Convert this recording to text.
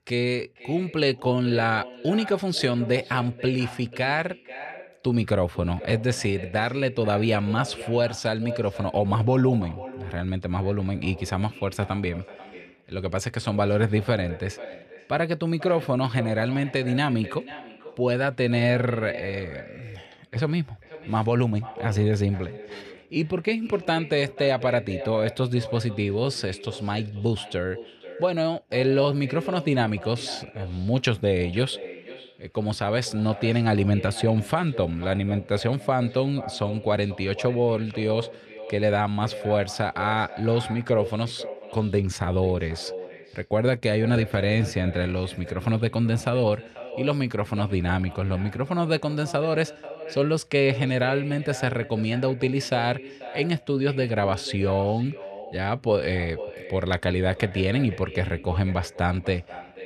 que cumple con la única función de amplificar tu micrófono. Es decir, darle todavía más fuerza al micrófono o más volumen. Realmente más volumen y quizá más fuerza también. Lo que pasa es que son valores diferentes para que tu micrófono, generalmente dinámico, pueda tener eh, eso mismo, más volumen. Así de simple. ¿Y por qué es importante este aparatito, estos dispositivos, estos Mic booster. Bueno, eh, los micrófonos dinámicos, eh, muchos de ellos, eh, como sabes, no tienen alimentación Phantom. La alimentación Phantom son 48 voltios que le dan más fuerza a los micrófonos condensadores. Recuerda que hay una diferencia entre los micrófonos de condensador y los micrófonos dinámicos. Los micrófonos de condensadores. Son los que generalmente se recomienda utilizar en estudios de grabación, ya por, eh, por la calidad que tienen y porque recogen bastante